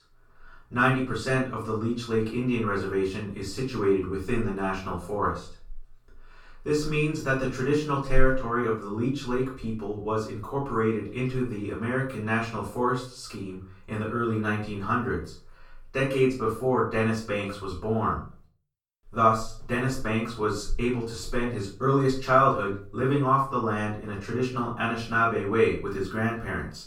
90% of the Leech Lake Indian Reservation is situated within the National Forest. This means that the traditional territory of the Leech Lake people was incorporated into the American National Forest Scheme in the early 1900s, decades before Dennis Banks was born. Thus, Dennis Banks was able to spend his earliest childhood living off the land in a traditional Anishinaabe way with his grandparents.